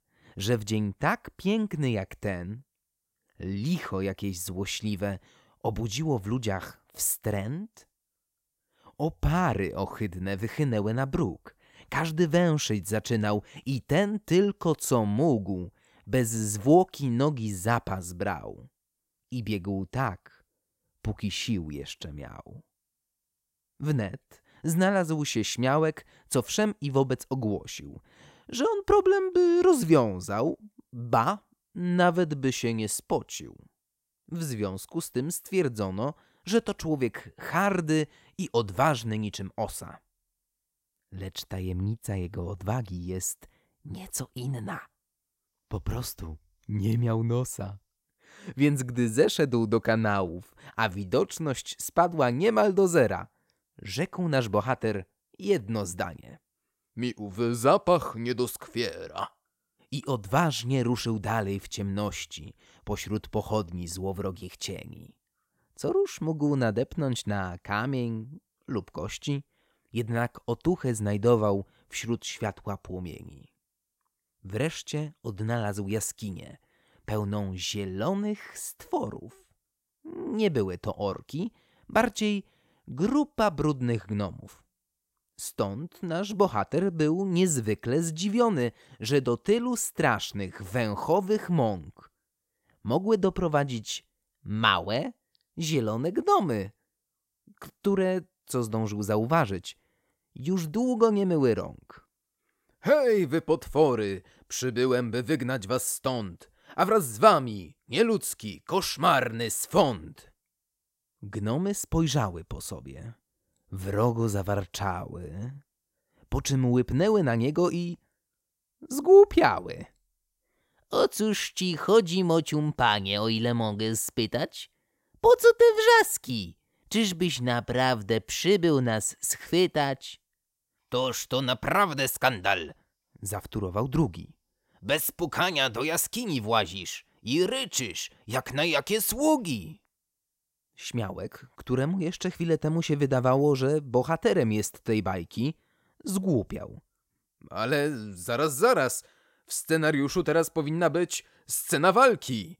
że w dzień tak piękny jak ten, licho jakieś złośliwe, obudziło w ludziach wstręt? Opary ochydne wychynęły na bruk, każdy węszyć zaczynał, i ten tylko co mógł, bez zwłoki nogi zapas brał. I biegł tak. Póki sił jeszcze miał. Wnet znalazł się śmiałek, co wszem i wobec ogłosił, że on problem by rozwiązał, ba nawet by się nie spocił. W związku z tym stwierdzono, że to człowiek hardy i odważny niczym Osa. Lecz tajemnica jego odwagi jest nieco inna. Po prostu nie miał nosa. Więc gdy zeszedł do kanałów, a widoczność spadła niemal do zera, rzekł nasz bohater jedno zdanie. Mi w zapach nie doskwiera. I odważnie ruszył dalej w ciemności, pośród pochodni złowrogich cieni. Co mógł nadepnąć na kamień, lub kości, jednak otuchę znajdował wśród światła płomieni. Wreszcie odnalazł jaskinie. Pełną zielonych stworów. Nie były to orki, bardziej grupa brudnych gnomów. Stąd nasz bohater był niezwykle zdziwiony, że do tylu strasznych, węchowych mąk mogły doprowadzić małe, zielone gnomy. Które, co zdążył zauważyć, już długo nie myły rąk. Hej, wy potwory! Przybyłem, by wygnać was stąd! A wraz z wami, nieludzki, koszmarny swąd. Gnomy spojrzały po sobie, wrogo zawarczały, po czym łypnęły na niego i zgłupiały. O cóż ci chodzi, mocium, panie, o ile mogę spytać? Po co te wrzaski? Czyżbyś naprawdę przybył nas schwytać? Toż to naprawdę skandal, zawtórował drugi. Bez pukania do jaskini włazisz i ryczysz jak na jakie sługi. Śmiałek, któremu jeszcze chwilę temu się wydawało, że bohaterem jest tej bajki, zgłupiał. Ale zaraz, zaraz, w scenariuszu teraz powinna być scena walki.